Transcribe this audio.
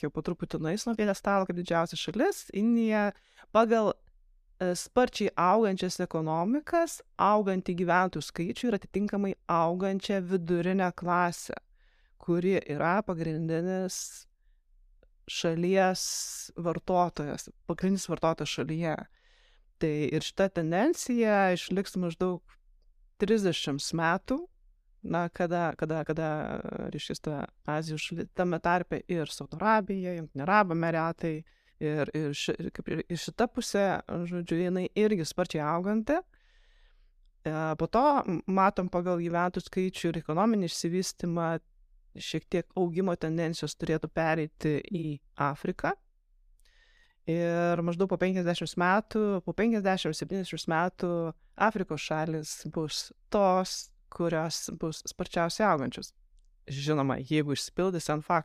tas, tas, tas, tas, tas, tas, tas, tas, tas, tas, tas, tas, tas, tas, tas, tas, tas, tas, tas, tas, tas, tas, tas, tas, tas, tas, tas, tas, tas, tas, tas, tas, tas, tas, tas, tas, tas, tas, tas, tas, tas, tas, tas, tas, tas, tas, tas, tas, tas, tas, tas, tas, tas, tas, tas, tas, tas, tas, tas, tas, tas, tas, tas, tas, tas, tas, tas, tas, tas, tas, tas, tas, tas, tas, tas, tas, tas, tas, tas, tas, tas, tas, tas kurie yra pagrindinis šalies vartotojas, pagrindinis vartotojas šalyje. Tai ir šita tendencija išliks maždaug 30 metų, na, kada, kada, kada, kada, iš išistą Azijos šalyje, tame tarpe ir Saudarabijoje, ir Nėraba meretai, ir kaip ir šita pusė, žodžiu, jinai irgi sparčiai augantė. Po to, matom, pagal gyventojų skaičių ir ekonominį išsivystimą, šiek tiek augimo tendencijos turėtų pereiti į Afriką. Ir maždaug po 50-70 metų, metų Afrikos šalis bus tos, kurios bus sparčiausiai augančios. Žinoma, jeigu išspildys ant